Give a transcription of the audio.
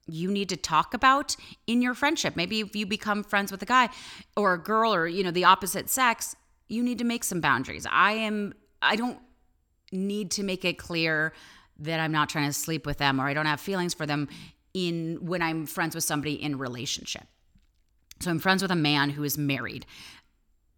you need to talk about in your friendship. Maybe if you become friends with a guy or a girl or you know, the opposite sex, you need to make some boundaries. I am I don't need to make it clear that I'm not trying to sleep with them or I don't have feelings for them in when I'm friends with somebody in relationship. So I'm friends with a man who is married.